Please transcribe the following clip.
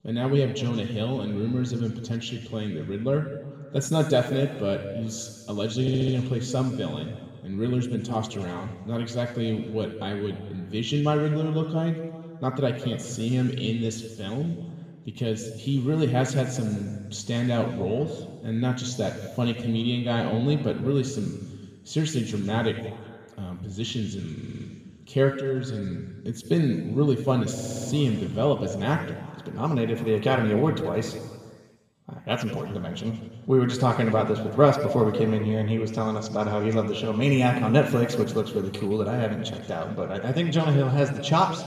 And now we have Jonah Hill and rumors of him potentially playing the Riddler. That's not definite, but he's allegedly gonna play some villain. And Riddler's been tossed around. Not exactly what I would envision my Riddler look like. Not that I can't see him in this film, because he really has had some. Standout roles and not just that funny comedian guy only, but really some seriously dramatic um, positions and characters. And it's been really fun to see him develop as an actor. He's been nominated for the Academy Award twice. That's important to mention. We were just talking about this with Russ before we came in here, and he was telling us about how he loved the show Maniac on Netflix, which looks really cool that I haven't checked out. But I think Jonah Hill has the chops.